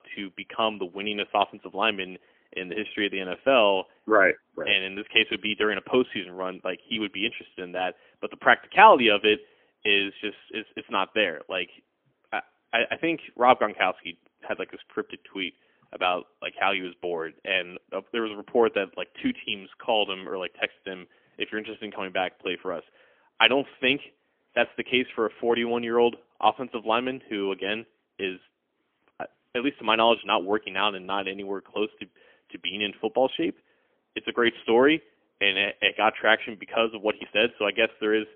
to become the winningest offensive lineman. In the history of the NFL, right, right. and in this case it would be during a postseason run, like he would be interested in that. But the practicality of it is just it's, it's not there. Like I, I, think Rob Gronkowski had like this cryptic tweet about like how he was bored, and there was a report that like two teams called him or like texted him if you're interested in coming back play for us. I don't think that's the case for a 41 year old offensive lineman who, again, is at least to my knowledge not working out and not anywhere close to. To being in football shape, it's a great story, and it, it got traction because of what he said. So I guess there is